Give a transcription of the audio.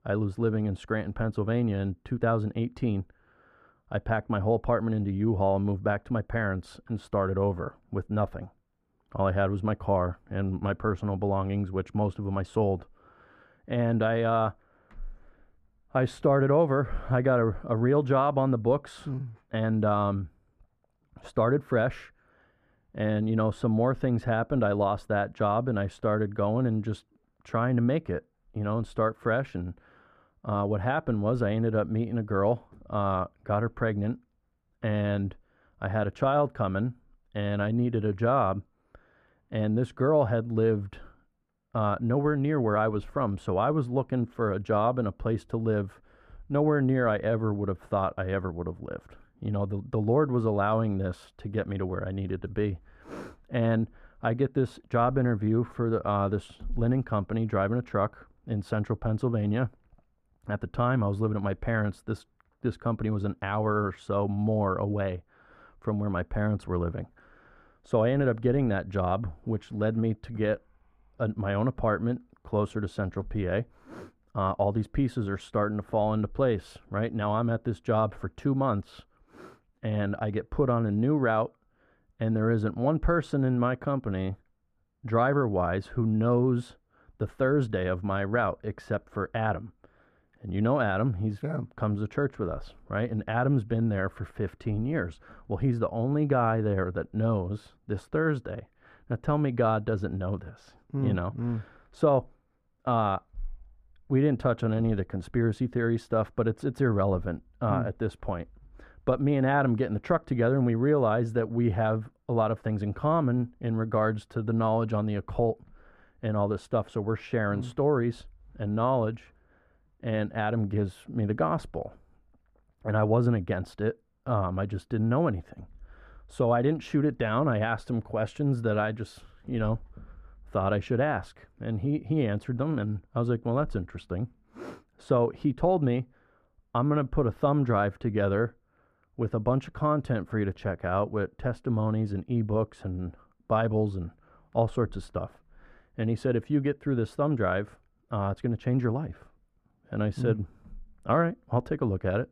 I was living in Scranton, Pennsylvania in 2018. I packed my whole apartment into U Haul and moved back to my parents and started over with nothing. All I had was my car and my personal belongings, which most of them I sold. And I, uh, I started over. I got a, a real job on the books and um, started fresh. And, you know, some more things happened. I lost that job and I started going and just trying to make it, you know, and start fresh. And uh, what happened was I ended up meeting a girl. Uh, got her pregnant, and I had a child coming, and I needed a job, and this girl had lived uh, nowhere near where I was from, so I was looking for a job and a place to live, nowhere near I ever would have thought I ever would have lived. You know, the the Lord was allowing this to get me to where I needed to be, and I get this job interview for the, uh, this linen company driving a truck in central Pennsylvania. At the time, I was living at my parents'. This this company was an hour or so more away from where my parents were living so i ended up getting that job which led me to get a, my own apartment closer to central pa uh, all these pieces are starting to fall into place right now i'm at this job for two months and i get put on a new route and there isn't one person in my company driver wise who knows the thursday of my route except for adam you know Adam, he yeah. comes to church with us, right? And Adam's been there for 15 years. Well, he's the only guy there that knows this Thursday. Now tell me God doesn't know this, mm. you know? Mm. So uh, we didn't touch on any of the conspiracy theory stuff, but it's, it's irrelevant uh, mm. at this point. But me and Adam get in the truck together and we realize that we have a lot of things in common in regards to the knowledge on the occult and all this stuff. So we're sharing mm. stories and knowledge. And Adam gives me the gospel. And I wasn't against it. Um, I just didn't know anything. So I didn't shoot it down. I asked him questions that I just, you know, thought I should ask. And he, he answered them. And I was like, well, that's interesting. So he told me, I'm going to put a thumb drive together with a bunch of content for you to check out with testimonies and ebooks and Bibles and all sorts of stuff. And he said, if you get through this thumb drive, uh, it's going to change your life. And I said, mm. "All right, I'll take a look at it.